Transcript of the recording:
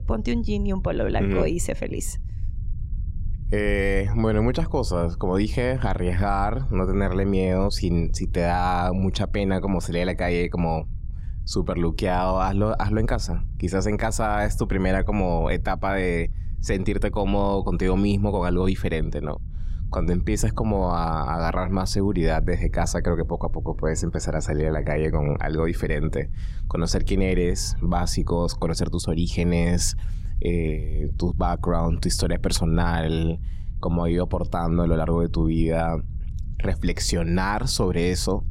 ponte un jean y un polo blanco mm-hmm. y sé feliz. Eh, bueno, muchas cosas. Como dije, arriesgar, no tenerle miedo. Si, si te da mucha pena como salir a la calle, como súper hazlo, hazlo en casa. Quizás en casa es tu primera como etapa de sentirte cómodo contigo mismo con algo diferente, ¿no? Cuando empiezas como a, a agarrar más seguridad desde casa, creo que poco a poco puedes empezar a salir a la calle con algo diferente, conocer quién eres, básicos, conocer tus orígenes. Eh, tus background, tu historia personal Cómo ha ido aportando A lo largo de tu vida Reflexionar sobre eso